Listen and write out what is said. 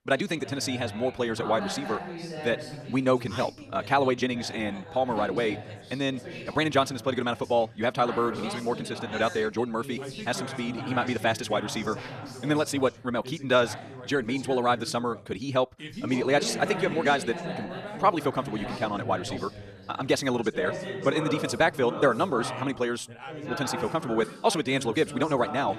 but I do think that Tennessee has more players at wide receiver that we know can help. Uh, Callaway, Jennings, and Palmer right away. And then, you know, Brandon Johnson has played a good amount of football. You have Tyler Bird; he needs to be more consistent, no doubt there. Jordan Murphy has some speed; he might be the fastest wide receiver. And then let's see what Ramel Keaton does. Jared Meadens will arrive this summer. Could he help immediately? I just I think you have more guys that you can probably feel comfortable. You can count on at wide receiver. I'm guessing a little bit there. But in the defensive backfield, there are numbers. How many players? Will Tennessee feel comfortable with? Also, with D'Angelo Gibbs, we don't know right now